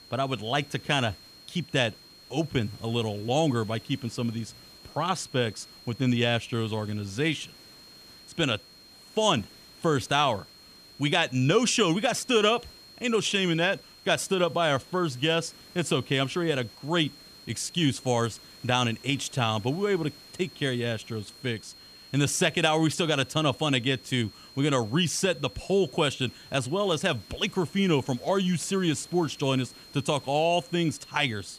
but I would like to kind of keep that open a little longer by keeping some of these prospects within the Astros organization. It's been a fun first hour. We got no show. We got stood up. Ain't no shame in that. Got stood up by our first guest. It's okay. I'm sure he had a great excuse for us down in H Town, but we were able to take care of the Astros fix in the second hour we still got a ton of fun to get to we're going to reset the poll question as well as have blake ruffino from are you serious sports join us to talk all things tigers